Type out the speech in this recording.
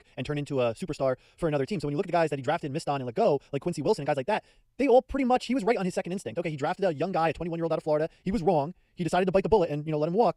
and turn into a superstar for another team. So when you look at the guys that he drafted, missed on, and let go, like Quincy Wilson and guys like that, they all pretty much he was right on his second instinct okay he drafted a young guy a 21 year old out of florida he was wrong he decided to bite the bullet and you know let him walk